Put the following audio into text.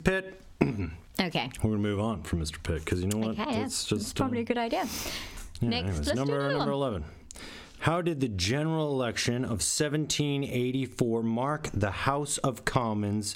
pitt okay we're gonna move on from mr pitt because you know what okay, it's yeah. just probably a good idea yeah, next let's number, do number 11 how did the general election of 1784 mark the house of commons